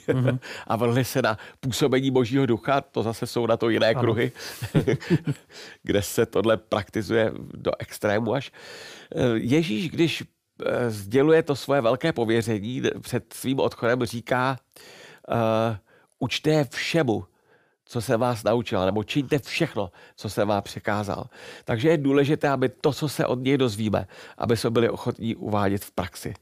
a vrhli se na působení Božího ducha. To zase jsou na to jiné ano. kruhy, kde se tohle praktizuje do extrému až. Ježíš, když sděluje to svoje velké pověření, před svým odchodem říká: učte všemu. Co jsem vás naučila, nebo čiňte všechno, co se vám přikázal. Takže je důležité, aby to, co se od něj dozvíme, aby se byli ochotní uvádět v praxi.